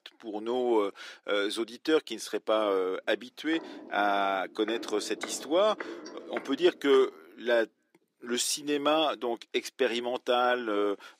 pour nos euh, auditeurs qui ne seraient pas euh, habitués à connaître cette histoire. On peut dire que la le cinéma donc expérimental,